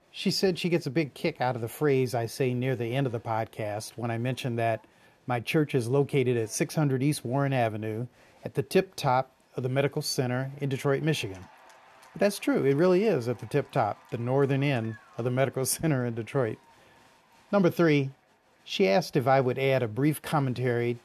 she said she gets a big kick out of the phrase I say near the end of the podcast when I mention that my church is located at 600 East Warren Avenue at the tip top of the medical center in Detroit, Michigan. But that's true, it really is at the tip top, the northern end of the medical center in Detroit. Number three, she asked if i would add a brief commentary